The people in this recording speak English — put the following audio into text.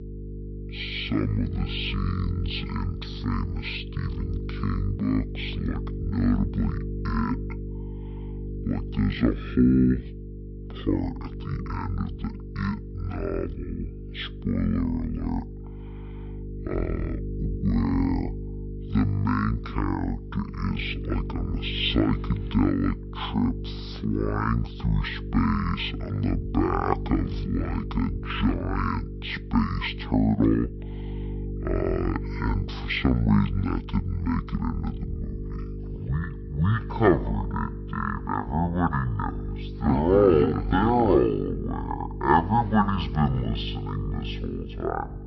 some of the scenes in famous Stephen King books, like notably It. Like, there's a whole part at the end of the It novel (spoiler alert) uh, where the main character is like on a psychedelic trip, flying through space on the back of like a giant space turtle, uh, and for some reason that didn't make it into the movie. We, we covered it, Dave. Everybody knows. They're all they're all aware. Everybody's been listening this whole time,